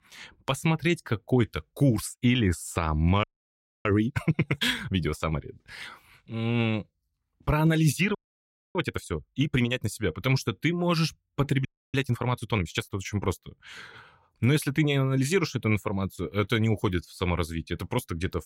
посмотреть какой-то курс или самари. Видео самари. Проанализировать это все и применять на себя. Потому что ты можешь потреблять информацию тонами. Сейчас это очень просто. Но если ты не анализируешь эту информацию, это не уходит в саморазвитие. Это просто где-то